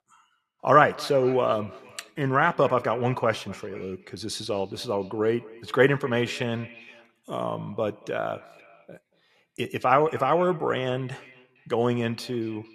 all right so um in wrap up, I've got one question for you, Luke. Because this is all this is all great. It's great information, um, but uh, if I if I were a brand going into